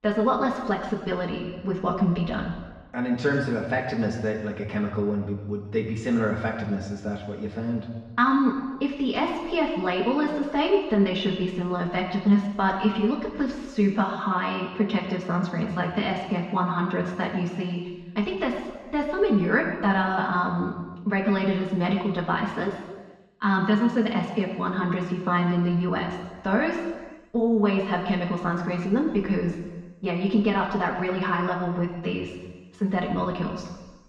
a lot less flexibility with what can be done and in terms of effectiveness they, like a chemical one would they'd be similar effectiveness is that what you found um if the spf label is the same then they should be similar effectiveness but if you look at the super high protective sunscreens like the spf 100s that you see i think there's there's some in europe that are um, regulated as medical devices um, there's also the SPF 100s you find in the US. Those always have chemical sunscreens in them because, yeah, you can get up to that really high level with these synthetic molecules.